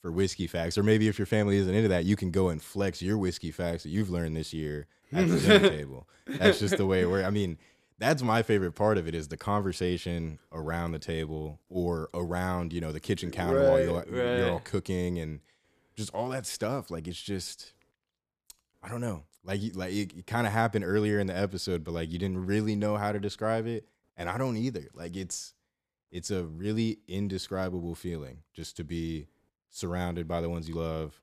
for whiskey facts. Or maybe if your family isn't into that, you can go and flex your whiskey facts that you've learned this year at the dinner table. That's just the way we I mean. That's my favorite part of it is the conversation around the table or around you know the kitchen counter right, while you're, right. you're all cooking and just all that stuff. like it's just I don't know, like like it, it kind of happened earlier in the episode, but like you didn't really know how to describe it, and I don't either. like it's it's a really indescribable feeling just to be surrounded by the ones you love,